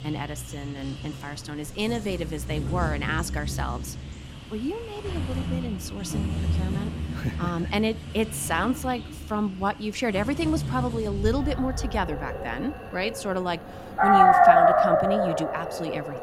and edison and, and firestone as innovative as they were and ask ourselves were you maybe a little bit in sourcing and procurement, um, and it it sounds like from what you've shared, everything was probably a little bit more together back then, right? Sort of like when you found a company, you do absolutely